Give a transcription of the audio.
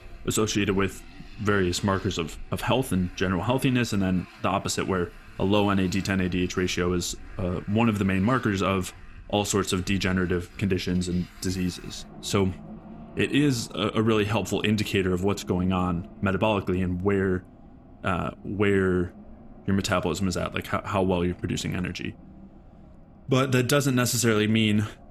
associated with various markers of of health and general healthiness. And then the opposite, where a low NAD ten ADH ratio is uh, one of the main markers of all sorts of degenerative conditions and diseases. So it is a really helpful indicator of what's going on metabolically and where, uh, where your metabolism is at like how, how well you're producing energy but that doesn't necessarily mean